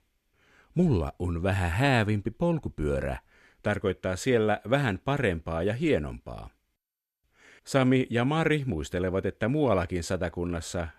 Mulla on vähän häävimpi polkupyörä, tarkoittaa siellä vähän parempaa ja hienompaa. Sami ja Mari muistelevat, että muuallakin satakunnassa